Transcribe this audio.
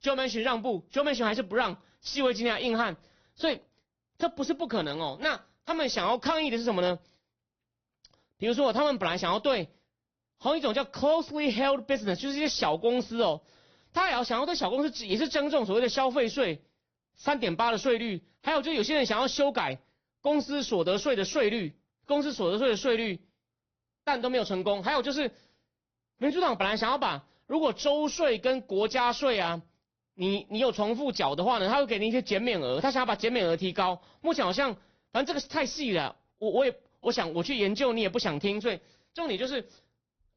Joe Manchin 让步，Joe Manchin 还是不让，西维吉尼亚硬汉，所以这不是不可能哦。那他们想要抗议的是什么呢？比如说他们本来想要对。还有一种叫 closely held business，就是一些小公司哦，他也要想要对小公司也是征这种所谓的消费税三点八的税率，还有就有些人想要修改公司所得税的税率，公司所得税的税率，但都没有成功。还有就是民主党本来想要把如果州税跟国家税啊，你你有重复缴的话呢，他会给你一些减免额，他想要把减免额提高。目前好像反正这个是太细了，我我也我想我去研究，你也不想听，所以重点就是。